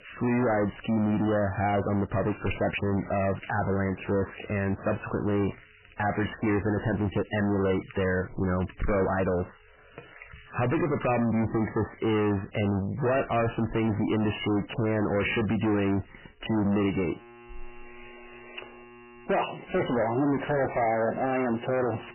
free ride ski media has on the public perception of avalanche risk, and subsequently, average skiers in attempting to emulate their, you know, pro idols. How big of a problem do you think this is, and what are some things the industry can or should be doing to mitigate? Well, first of all, let me clarify that I am a total